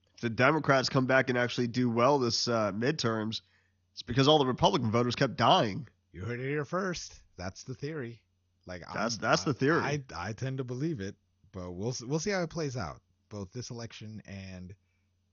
If the Democrats come back and actually do well this uh, midterms, it's because all the Republican voters kept dying. You heard it here first. That's the theory. Like, that's that's I, the theory. I, I tend to believe it. But we'll we'll see how it plays out, both this election and